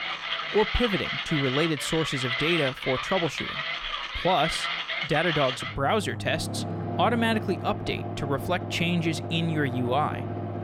or pivoting to related sources of data for troubleshooting. Plus, Datadog's browser tests automatically update to reflect changes in your UI